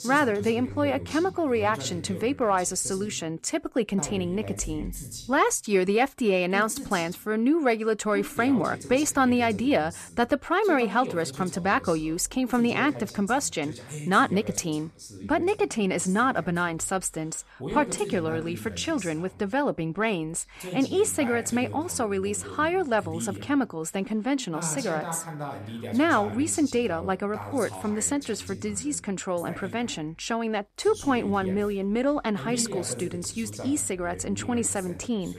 Rather, they employ a chemical reaction to vaporize a solution typically containing nicotine. Last year, the FDA announced plans for a new regulatory framework based on the idea that the primary health risk from tobacco use came from the act of combustion, not nicotine. But nicotine is not a benign substance, particularly for children with developing brains, and e-cigarettes may also release higher levels of chemicals than conventional cigarettes. Now, recent data, like a report from the Centers for Disease Control and Prevention showing that 2.1 million middle and high school students used e-cigarettes in 2017